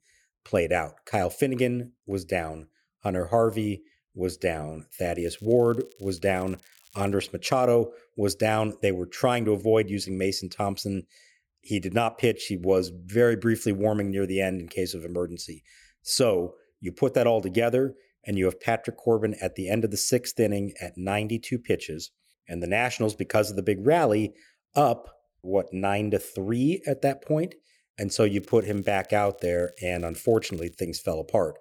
played out kyle finnegan was down hunter harvey was down thaddeus ward was down andres machado was down they were trying to avoid using mason thompson he did not pitch he was very briefly warming near the end in case of emergency so you put that all together and you have Patrick Corbin at the end of the sixth inning at 92 pitches. And the Nationals, because of the big rally, up, what, nine to three at that point? And so you put him back out there. And unfortunately, things fell apart